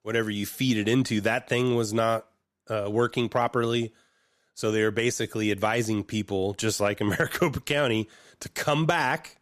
whatever you feed it into, that thing was not uh, working properly. So they are basically advising people, just like in Maricopa County, to come back.